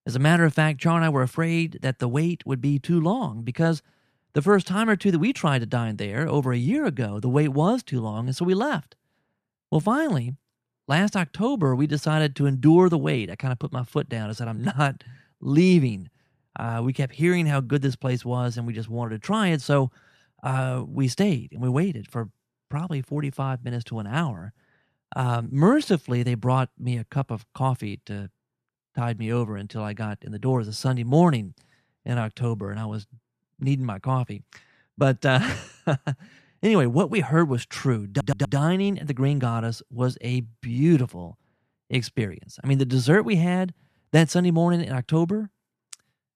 As a matter of fact, Char and I were afraid that the wait would be too long because the first time or two that we tried to dine there over a year ago, the wait was too long, and so we left. Well, finally, last October, we decided to endure the wait. I kind of put my foot down and said, I'm not leaving. Uh, we kept hearing how good this place was, and we just wanted to try it, so uh, we stayed and we waited for. Probably forty-five minutes to an hour. Um, mercifully, they brought me a cup of coffee to tide me over until I got in the doors. A Sunday morning in October, and I was needing my coffee. But uh, anyway, what we heard was true. Dining at the Green Goddess was a beautiful experience. I mean, the dessert we had that Sunday morning in October